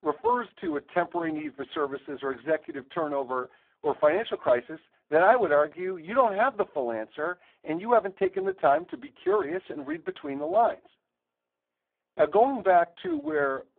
refers to a temporary need for services or executive turnover, Financial crisis, then I would argue you don't have the full answer and you haven't taken the time to be curious and read between the lines. Now, going back to where